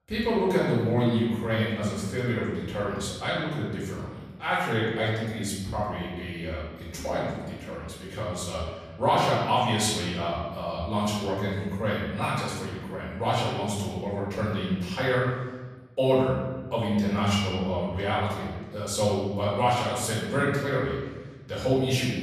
people look at the war in Ukraine as a failure of deterrence. I look at it differently. Actually, I think it's probably a, uh, a triumph of deterrence because uh, Russia obviously uh, uh, launched the war against Ukraine, not just for Ukraine. Russia wants to overturn the entire order of international uh, reality. Uh, so uh, Russia said very clearly. The whole issue